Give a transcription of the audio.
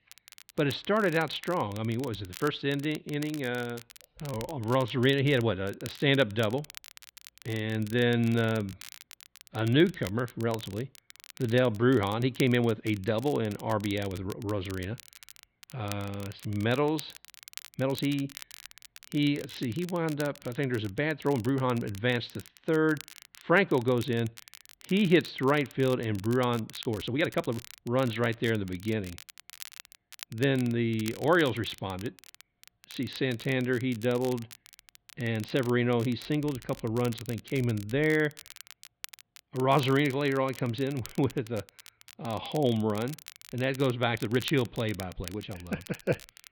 but it started out strong. I mean, what was it? The first in- inning uh oh, Rosarina. He had what, a, a stand-up double. And then uh, a newcomer, relatively, the Dale Bruhan, he came in with a double in RBI with Rosarina. Uh medals metals he he, let's see, he wound up. I think there's a bad throw, and Brujan advanced to third. Franco goes in. He hits the right field, and Brujan scores. So we got a couple of runs right there in the beginning. Then the Orioles responded. See, Santander, he doubled, and Severino, he singled. A couple of runs, I think, came in there. Rosarino later on comes in with a, a home run. And that goes back to the Rich Hill play by play, which I love. uh,